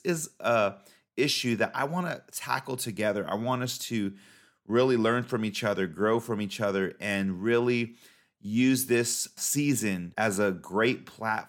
is a issue that I wanna to tackle together. I want us to Really learn from each other, grow from each other, and really use this season as a great